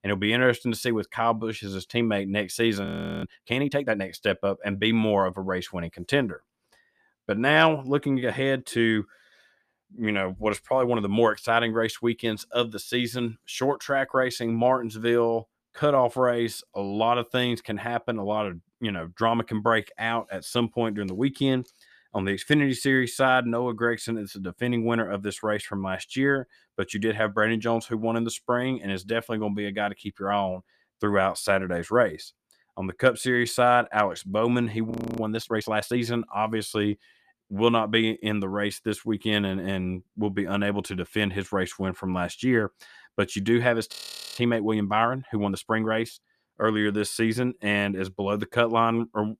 and it'll be interesting to see with kyle bush as his teammate next season can he take that next step up and be more of a race-winning contender but now looking ahead to you know what is probably one of the more exciting race weekends of the season short track racing martinsville cutoff race a lot of things can happen a lot of you know drama can break out at some point during the weekend on the Xfinity Series side, Noah Gregson is the defending winner of this race from last year, but you did have Brandon Jones who won in the spring and is definitely going to be a guy to keep your own throughout Saturday's race. On the Cup Series side, Alex Bowman, he won this race last season, obviously will not be in the race this weekend and, and will be unable to defend his race win from last year. But you do have his teammate William Byron, who won the spring race earlier this season and is below the cut line. Or,